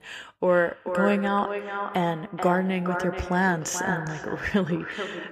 or going out and gardening with your plants and like really